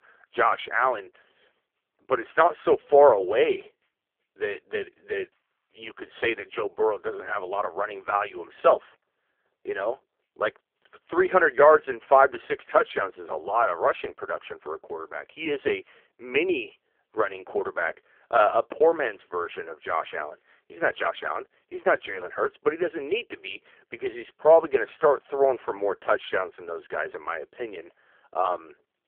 Josh Allen, but it's not so far away that that that you could say that Joe Burrow doesn't have a lot of running value himself, you know? Like 300 yards and five to six touchdowns is a lot of rushing production for a quarterback. He is a mini Running quarterback, uh, a poor man's version of Josh Allen. He's not Josh Allen. He's not Jalen Hurts, but he doesn't need to be because he's probably going to start throwing for more touchdowns than those guys, in my opinion. um